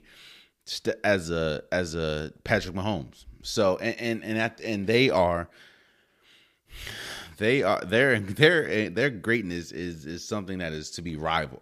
as a as a Patrick Mahomes. So, and and that and at the end, they are. They are their their their greatness is is something that is to be rival.